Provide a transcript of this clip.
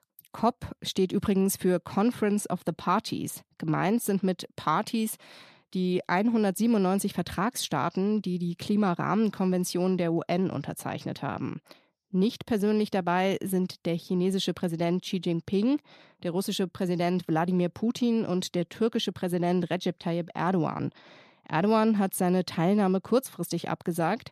COP steht übrigens für Conference of the Parties. Gemeint sind mit Parties die 197 Vertragsstaaten, die die Klimarahmenkonvention der UN unterzeichnet haben. Nicht persönlich dabei sind der chinesische Präsident Xi Jinping, der russische Präsident Wladimir Putin und der türkische Präsident Recep Tayyip Erdogan. Erdogan hat seine Teilnahme kurzfristig abgesagt.